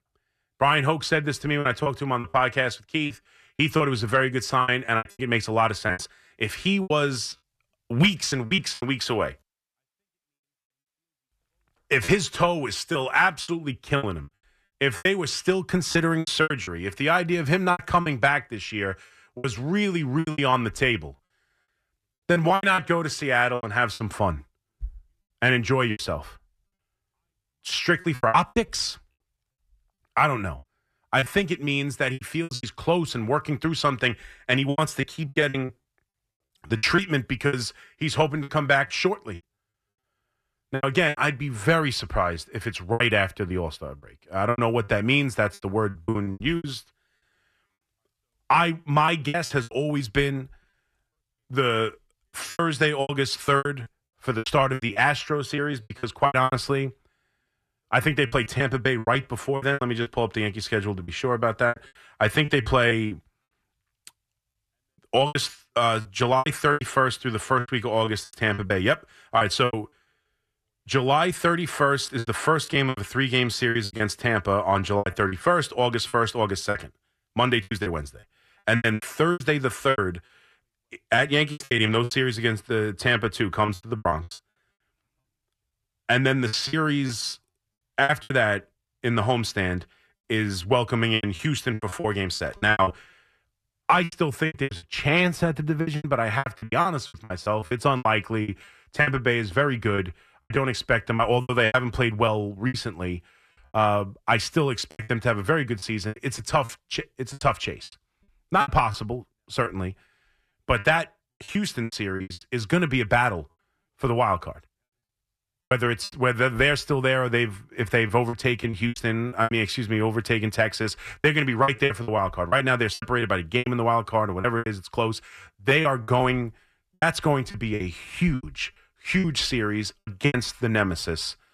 Brian Hoke said this to me when I talked to him on the podcast with Keith. He thought it was a very good sign, and I think it makes a lot of sense. If he was weeks and weeks and weeks away, if his toe was still absolutely killing him, if they were still considering surgery, if the idea of him not coming back this year was really, really on the table. Then why not go to Seattle and have some fun and enjoy yourself? Strictly for optics? I don't know. I think it means that he feels he's close and working through something and he wants to keep getting the treatment because he's hoping to come back shortly. Now again, I'd be very surprised if it's right after the All Star break. I don't know what that means. That's the word Boone used. I my guess has always been the thursday august 3rd for the start of the astro series because quite honestly i think they play tampa bay right before then let me just pull up the yankee schedule to be sure about that i think they play august uh, july 31st through the first week of august is tampa bay yep all right so july 31st is the first game of a three game series against tampa on july 31st august 1st august 2nd monday tuesday wednesday and then thursday the 3rd at Yankee Stadium, those series against the Tampa two comes to the Bronx, and then the series after that in the homestand is welcoming in Houston for four game set. Now, I still think there's a chance at the division, but I have to be honest with myself; it's unlikely. Tampa Bay is very good. I don't expect them, although they haven't played well recently. Uh, I still expect them to have a very good season. It's a tough. Ch- it's a tough chase. Not impossible, certainly. But that Houston series is going to be a battle for the wild card. Whether it's whether they're still there or they've if they've overtaken Houston, I mean, excuse me, overtaken Texas, they're going to be right there for the wild card. Right now, they're separated by a game in the wild card or whatever it is. It's close. They are going. That's going to be a huge, huge series against the nemesis,